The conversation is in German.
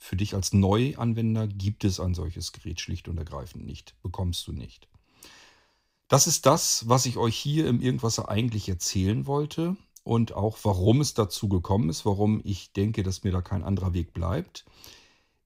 für dich als Neuanwender gibt es ein solches Gerät schlicht und ergreifend nicht, bekommst du nicht. Das ist das, was ich euch hier im Irgendwasser eigentlich erzählen wollte und auch warum es dazu gekommen ist, warum ich denke, dass mir da kein anderer Weg bleibt.